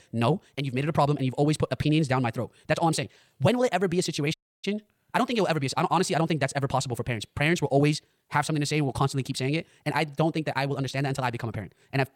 no and you've made it a problem and you've always put opinions down my throat that's all i'm saying when will it ever be a situation i don't think it will ever be a, I don't honestly i don't think that's ever possible for parents parents will always have something to say and will constantly keep saying it and i don't think that i will understand that until i become a parent and i'm